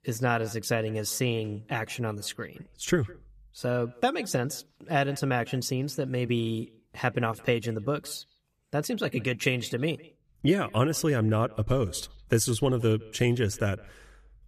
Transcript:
is not as exciting as seeing action on the screen. It's true. So that makes sense. Add in some action scenes that maybe happen off page in the books. That seems like a good change to me. Yeah, honestly, I'm not opposed. This is one of the changes that